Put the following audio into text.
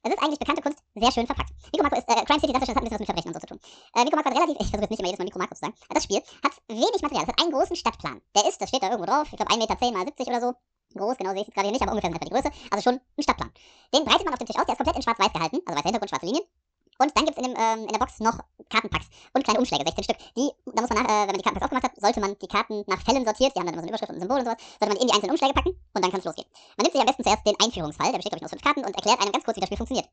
Es ist eigentlich bekannte Kunst sehr schön verpackt. Micromakro ist, äh, Crime City sagt ja schon, es hat ein bisschen was mit Verbrechen und so zu tun. Äh, Micromakro hat relativ, ich versuche jetzt nicht immer jedes Mal Micro Marco zu sagen, äh, das Spiel hat wenig Material. Es hat einen großen Stadtplan. Der ist, das steht da irgendwo drauf, ich glaube 1,10 Meter mal 70 oder so. Groß, genau sehe ich es jetzt gerade hier nicht, aber ungefähr sind etwa die Größe. Also schon ein Stadtplan. Den breitet man auf dem Tisch aus, der ist komplett in schwarz-weiß gehalten, also weißer Hintergrund, schwarze Linien. Und dann gibt es in, ähm, in der Box noch Kartenpacks und kleine Umschläge, 16 Stück. Die, da muss man nach, äh, wenn man die Kartenpacks aufgemacht hat, sollte man die Karten nach Fällen sortiert, die haben dann immer so eine Überschrift und ein Symbol und sowas, sollte man die in die einzelnen Umschläge packen und dann kann es losgehen. Man nimmt sich am besten zuerst den Einführungsfall, der besteht, glaube ich, nur aus 5 Karten und erklärt einem ganz kurz, wie das Spiel funktioniert.